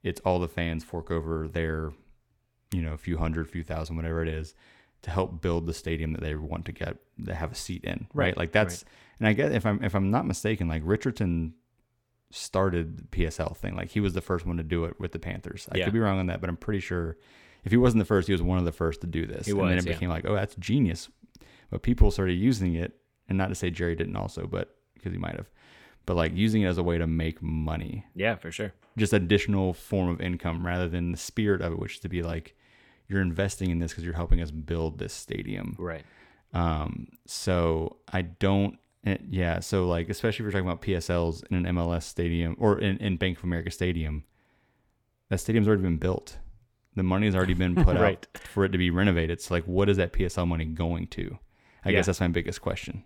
it's all the fans fork over their you know, a few hundred a few thousand whatever it is to help build the stadium that they want to get they have a seat in, right like that's right. and I guess if I'm if I'm not mistaken, like Richardson, Started the PSL thing. Like he was the first one to do it with the Panthers. I yeah. could be wrong on that, but I'm pretty sure if he wasn't the first, he was one of the first to do this. Was, and then it yeah. became like, oh, that's genius. But people started using it. And not to say Jerry didn't also, but because he might have, but like using it as a way to make money. Yeah, for sure. Just additional form of income rather than the spirit of it, which is to be like, you're investing in this because you're helping us build this stadium. Right. Um, So I don't. Yeah. So, like, especially if you're talking about PSLs in an MLS stadium or in, in Bank of America Stadium, that stadium's already been built. The money's already been put right. out for it to be renovated. So, like, what is that PSL money going to? I yeah. guess that's my biggest question.